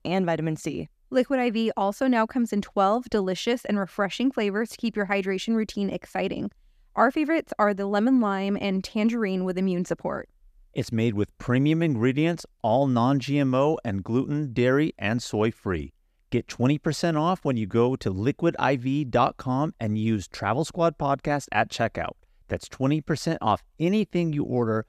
and vitamin C. Liquid IV also now comes in 12 delicious and refreshing flavors to keep your hydration routine exciting. Our favorites are the lemon, lime, and tangerine with immune support. It's made with premium ingredients, all non GMO and gluten, dairy, and soy free. Get 20% off when you go to liquidiv.com and use Travel Squad Podcast at checkout. That's 20% off anything you order.